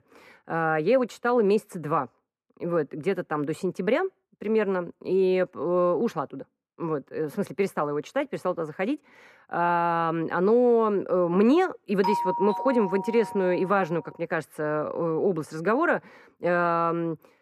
его читала месяца два, вот, где-то там до сентября примерно, и ушла оттуда. Вот, в смысле, перестала его читать, перестала туда заходить. Оно мне, и вот здесь вот мы входим в интересную и важную, как мне кажется, область разговора,